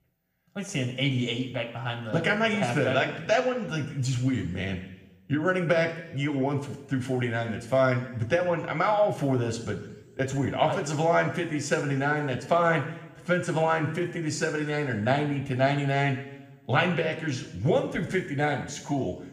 let see an eighty-eight back behind the like I'm not used halfback. to that. Like that one's like just weird, man. You're running back, you'll one f- through 49, that's fine. But that one, I'm not all for this, but that's weird. Offensive I, line, 50 to 79, that's fine. Defensive line, 50 to 79 or 90 to 99. Linebackers one through 59, which is cool,